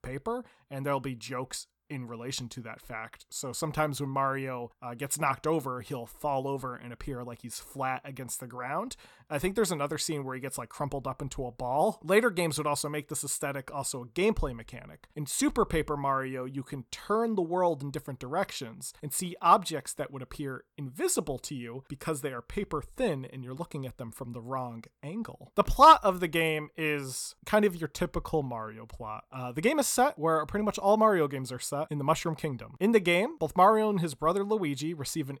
paper and there'll be jokes in relation to that fact so sometimes when mario uh, gets knocked over he'll fall over and appear like he's flat against the ground i think there's another scene where he gets like crumpled up into a ball later games would also make this aesthetic also a gameplay mechanic in super paper mario you can turn the world in different directions and see objects that would appear invisible to you because they are paper thin and you're looking at them from the wrong angle the plot of the game is kind of your typical mario plot uh, the game is set where pretty much all mario games are set in the Mushroom Kingdom. In the game, both Mario and his brother Luigi receive an